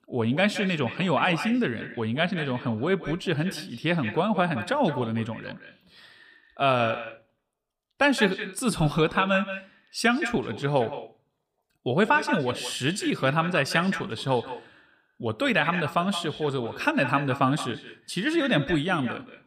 我应该是那种很有爱心的人，我应该是那种很无微不至、很体贴、很关怀、很照顾的那种人，呃。但是自从和他们相处了之后，我会发现我实际和他们在相处的时候，我对待他们的方式或者我看待他们的方式其实是有点不一样的